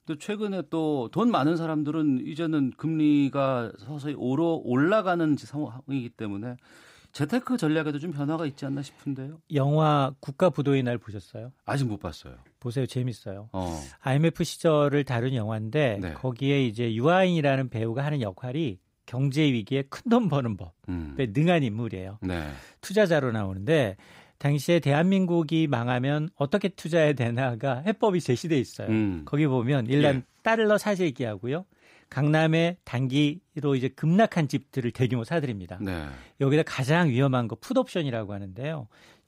또 최근에 또돈 많은 사람들은 이제는 금리가 서서히 오로 올라가는 상황이기 때문에 재테크 전략에도 좀 변화가 있지 않나 싶은데요. 영화 국가부도의 날 보셨어요? 아직 못 봤어요. 보세요, 재밌어요. 어. IMF 시절을 다룬 영화인데 네. 거기에 이제 유아인이라는 배우가 하는 역할이 경제 위기에 큰돈 버는 법에 음. 능한 인물이에요. 네. 투자자로 나오는데 당시에 대한민국이 망하면 어떻게 투자해야 되나가 해법이 제시되어 있어요. 음. 거기 보면 일단 네. 달러 사재기하고요, 강남에 단기로 이제 급락한 집들을 대규모 사들입니다. 네. 여기다 가장 위험한 거 풋옵션이라고 하는데요.